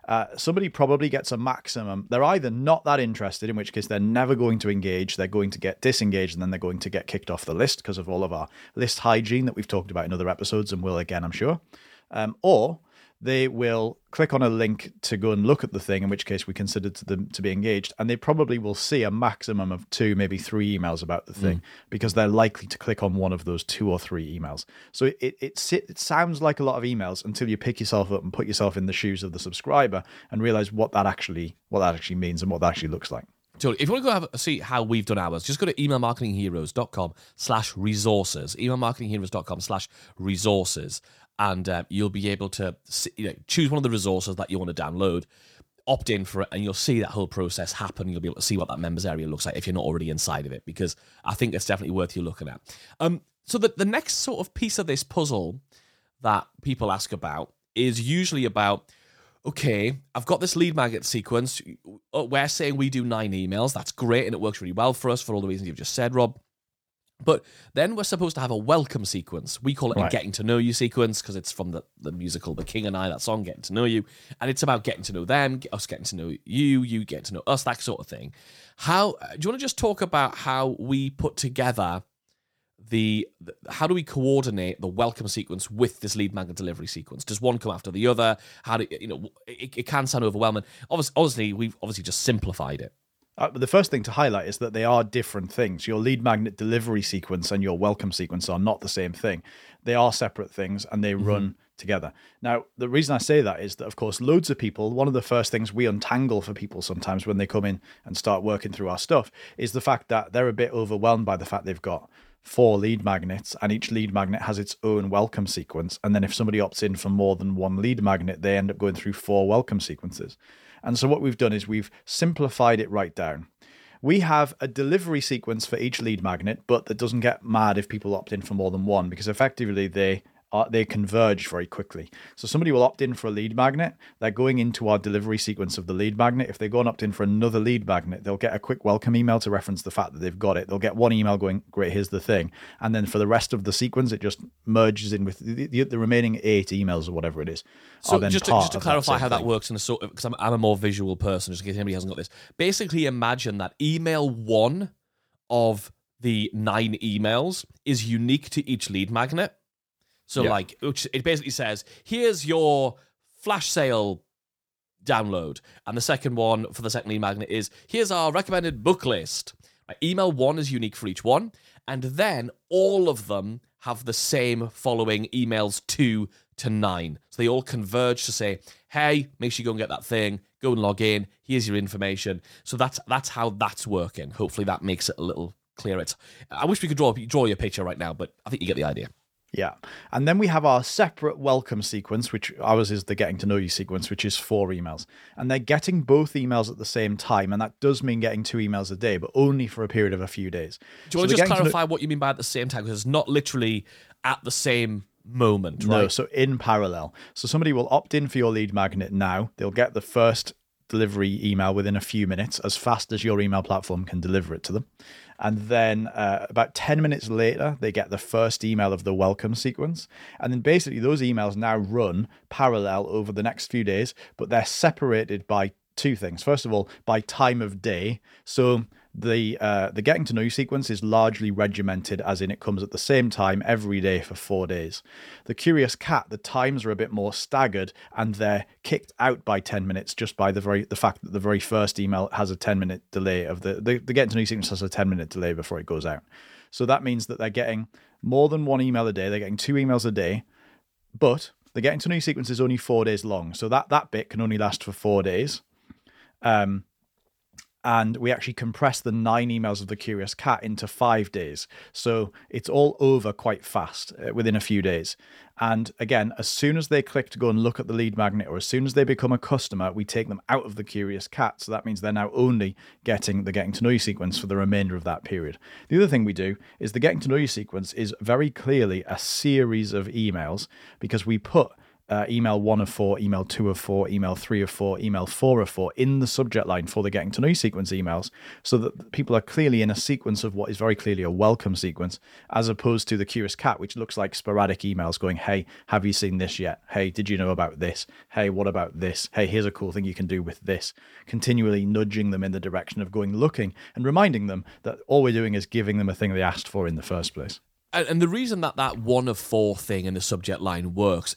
uh, somebody probably gets a maximum. They're either not that interested, in which case they're never going to engage, they're going to get disengaged, and then they're going to get kicked off the list because of all of our list hygiene that we've talked about in other episodes and will again, I'm sure. Um, or, they will click on a link to go and look at the thing in which case we consider to them to be engaged and they probably will see a maximum of two maybe three emails about the thing mm. because they're likely to click on one of those two or three emails so it it, it it sounds like a lot of emails until you pick yourself up and put yourself in the shoes of the subscriber and realize what that actually what that actually means and what that actually looks like so totally. if you want to go and see how we've done ours just go to emailmarketingheroes.com slash resources emailmarketingheroes.com slash resources and uh, you'll be able to see, you know, choose one of the resources that you want to download, opt in for it, and you'll see that whole process happen. You'll be able to see what that members area looks like if you're not already inside of it, because I think it's definitely worth you looking at. Um, so the, the next sort of piece of this puzzle that people ask about is usually about, OK, I've got this lead magnet sequence. We're saying we do nine emails. That's great. And it works really well for us for all the reasons you've just said, Rob but then we're supposed to have a welcome sequence we call it right. a getting to know you sequence because it's from the, the musical the king and i that song getting to know you and it's about getting to know them us getting to know you you getting to know us that sort of thing how do you want to just talk about how we put together the, the how do we coordinate the welcome sequence with this lead magnet delivery sequence does one come after the other how do you know it, it can sound overwhelming obviously, obviously we've obviously just simplified it uh, but the first thing to highlight is that they are different things. Your lead magnet delivery sequence and your welcome sequence are not the same thing. They are separate things and they mm-hmm. run together. Now, the reason I say that is that, of course, loads of people, one of the first things we untangle for people sometimes when they come in and start working through our stuff is the fact that they're a bit overwhelmed by the fact they've got four lead magnets and each lead magnet has its own welcome sequence. And then if somebody opts in for more than one lead magnet, they end up going through four welcome sequences. And so, what we've done is we've simplified it right down. We have a delivery sequence for each lead magnet, but that doesn't get mad if people opt in for more than one because effectively they they converge very quickly so somebody will opt in for a lead magnet they're going into our delivery sequence of the lead magnet if they go and opt in for another lead magnet they'll get a quick welcome email to reference the fact that they've got it they'll get one email going great here's the thing and then for the rest of the sequence it just merges in with the, the, the remaining eight emails or whatever it is so then just, to, just to clarify that how thing. that works in the sort of because I'm, I'm a more visual person just in case anybody hasn't got this basically imagine that email one of the nine emails is unique to each lead magnet so, yep. like, which, it basically says, "Here's your flash sale download." And the second one for the second lead magnet is, "Here's our recommended book list." Like, email one is unique for each one, and then all of them have the same following emails two to nine. So they all converge to say, "Hey, make sure you go and get that thing. Go and log in. Here's your information." So that's that's how that's working. Hopefully, that makes it a little clearer. It's, I wish we could draw draw your picture right now, but I think you get the idea. Yeah. And then we have our separate welcome sequence, which ours is the getting to know you sequence, which is four emails. And they're getting both emails at the same time. And that does mean getting two emails a day, but only for a period of a few days. Do so you want just to just look- clarify what you mean by at the same time? Because it's not literally at the same moment, right? No, so in parallel. So somebody will opt in for your lead magnet now. They'll get the first delivery email within a few minutes, as fast as your email platform can deliver it to them and then uh, about 10 minutes later they get the first email of the welcome sequence and then basically those emails now run parallel over the next few days but they're separated by two things first of all by time of day so the uh, the getting to know you sequence is largely regimented, as in it comes at the same time every day for four days. The curious cat, the times are a bit more staggered, and they're kicked out by ten minutes just by the very the fact that the very first email has a ten minute delay. Of the the, the getting to know you sequence has a ten minute delay before it goes out. So that means that they're getting more than one email a day. They're getting two emails a day, but the getting to know you sequence is only four days long. So that that bit can only last for four days. Um. And we actually compress the nine emails of the curious cat into five days. So it's all over quite fast uh, within a few days. And again, as soon as they click to go and look at the lead magnet or as soon as they become a customer, we take them out of the curious cat. So that means they're now only getting the getting to know you sequence for the remainder of that period. The other thing we do is the getting to know you sequence is very clearly a series of emails because we put uh, email one of four, email two of four, email three of four, email four of four in the subject line for the getting to know you sequence emails so that people are clearly in a sequence of what is very clearly a welcome sequence as opposed to the curious cat, which looks like sporadic emails going, Hey, have you seen this yet? Hey, did you know about this? Hey, what about this? Hey, here's a cool thing you can do with this. Continually nudging them in the direction of going looking and reminding them that all we're doing is giving them a thing they asked for in the first place. And the reason that that one of four thing in the subject line works